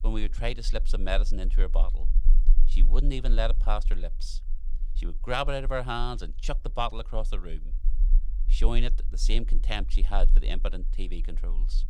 when we would try to slip some medicine into her bottle. She wouldn't even let it pass her lips. She would grab it out of her hands and chuck the bottle across the room, showing it the same contempt she had for the impotent TV controls.